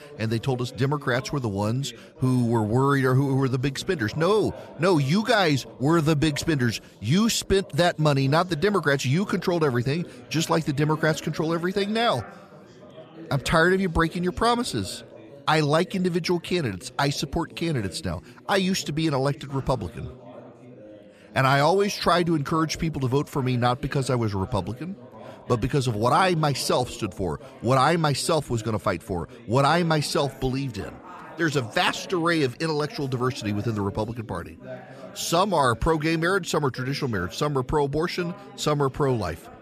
and they told us Democrats were the ones who were worried or who were the big spenders. No, no, you guys were the big spenders. You spent that money, not the Democrats. You controlled everything, just like the Democrats control everything now. I'm tired of you breaking your promises. I like individual candidates. I support candidates now. I used to be an elected Republican and i always tried to encourage people to vote for me not because i was a republican but because of what i myself stood for what i myself was going to fight for what i myself believed in there's a vast array of intellectual diversity within the republican party some are pro gay marriage some are traditional marriage some are pro abortion some are pro life